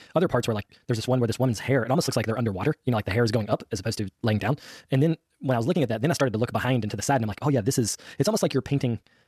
other parts where like there's this one where this woman's hair, it almost looks like they're underwater. You know, like the hair is going up as opposed to laying down. And then when I was looking at that, then I started to look behind and to the side and I'm like, oh yeah, this is it's almost like you're painting